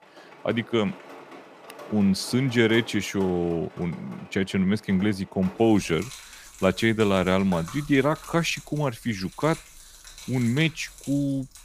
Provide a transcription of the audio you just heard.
Adică, un sânge rece și o, un, ceea ce numesc englezii composure la cei de la Real Madrid, era ca și cum ar fi jucat un meci cu,